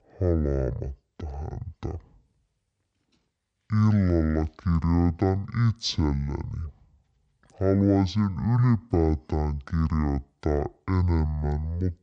halaamatta häntä. Illalla kirjoitan itselleni. Haluaisin ylipäätään kirjoittaa enemmän,